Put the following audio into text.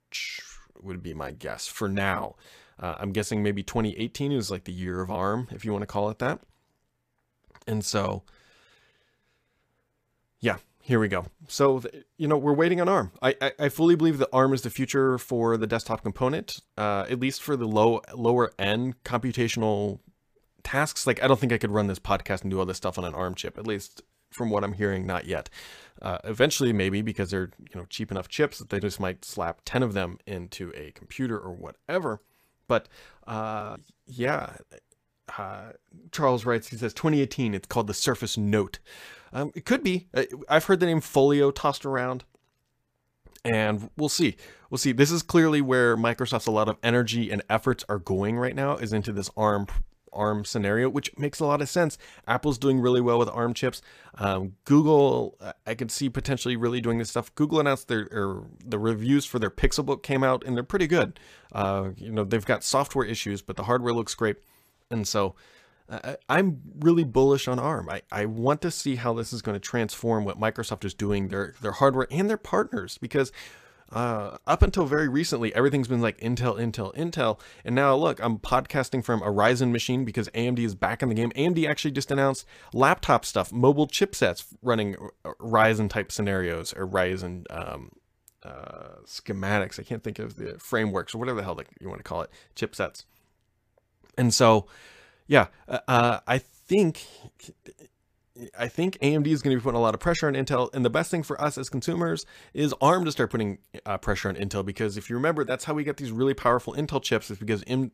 Would be my guess for now. Uh, I'm guessing maybe 2018 is like the year of ARM, if you want to call it that. And so, yeah, here we go. So, you know, we're waiting on ARM. I, I, I fully believe that ARM is the future for the desktop component, uh, at least for the low lower end computational tasks. Like, I don't think I could run this podcast and do all this stuff on an ARM chip, at least from what I'm hearing, not yet. Uh, eventually, maybe because they're, you know, cheap enough chips that they just might slap 10 of them into a computer or whatever but uh yeah uh, charles writes he says 2018 it's called the surface note um it could be i've heard the name folio tossed around and we'll see we'll see this is clearly where microsoft's a lot of energy and efforts are going right now is into this arm Arm scenario, which makes a lot of sense. Apple's doing really well with Arm chips. Um, Google, uh, I could see potentially really doing this stuff. Google announced their er, the reviews for their Pixel Book came out, and they're pretty good. Uh, you know, they've got software issues, but the hardware looks great. And so, uh, I, I'm really bullish on Arm. I I want to see how this is going to transform what Microsoft is doing their their hardware and their partners because. Uh, up until very recently, everything's been like Intel, Intel, Intel. And now look, I'm podcasting from a Ryzen machine because AMD is back in the game. AMD actually just announced laptop stuff, mobile chipsets running Ryzen type scenarios or Ryzen um, uh, schematics. I can't think of the frameworks or whatever the hell like, you want to call it, chipsets. And so, yeah, uh, I think. I think AMD is going to be putting a lot of pressure on Intel. And the best thing for us as consumers is ARM to start putting uh, pressure on Intel. Because if you remember, that's how we got these really powerful Intel chips, is because